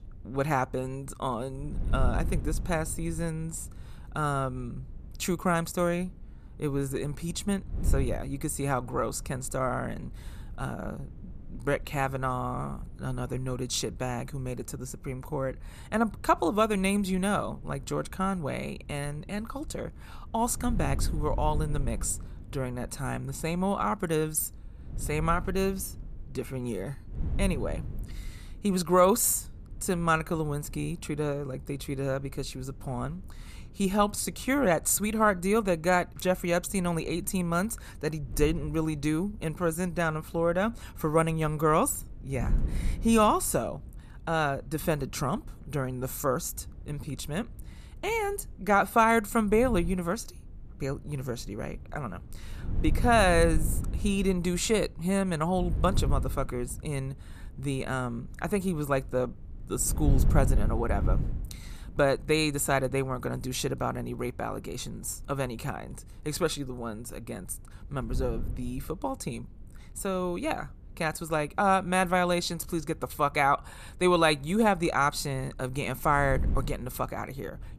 what happened on, uh, I think, this past season's um, true crime story. It was the impeachment. So, yeah, you could see how gross Ken Starr and uh, Brett Kavanaugh, another noted shitbag who made it to the Supreme Court, and a couple of other names you know, like George Conway and Ann Coulter, all scumbags who were all in the mix during that time. The same old operatives, same operatives different year anyway he was gross to monica lewinsky treat her like they treated her because she was a pawn he helped secure that sweetheart deal that got jeffrey epstein only 18 months that he didn't really do in prison down in florida for running young girls yeah he also uh, defended trump during the first impeachment and got fired from baylor university baylor university right i don't know because he didn't do shit him and a whole bunch of motherfuckers in the um i think he was like the the school's president or whatever but they decided they weren't going to do shit about any rape allegations of any kind especially the ones against members of the football team so yeah katz was like uh mad violations please get the fuck out they were like you have the option of getting fired or getting the fuck out of here